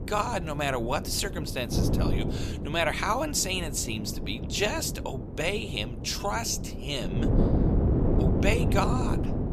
God, no matter what the circumstances tell you, no matter how insane it seems to be, just obey Him, trust Him, obey God.